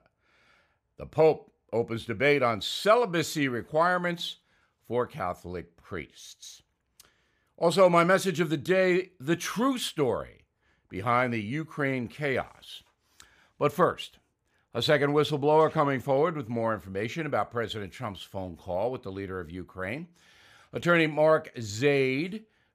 The Pope. Opens debate on celibacy requirements for Catholic priests. Also, my message of the day the true story behind the Ukraine chaos. But first, a second whistleblower coming forward with more information about President Trump's phone call with the leader of Ukraine. Attorney Mark Zaid,